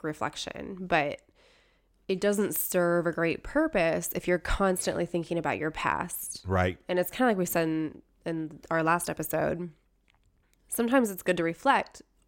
reflection but it doesn't serve a great purpose if you're constantly thinking about your past right and it's kind of like we said in, in our last episode sometimes it's good to reflect